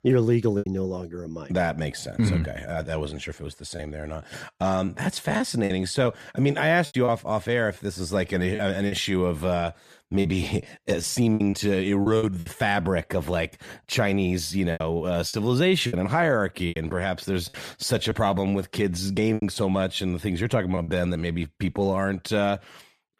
You're legally no longer a minor. That makes sense. Mm-hmm. Okay, I, I wasn't sure if it was the same there or not. Um, that's fascinating. So, I mean, I asked you off off air if this is like an an issue of uh, maybe uh, seeming to erode the fabric of like Chinese, you know, uh, civilization and hierarchy, and perhaps there's such a problem with kids gaming so much and the things you're talking about, Ben, that maybe people aren't. Uh,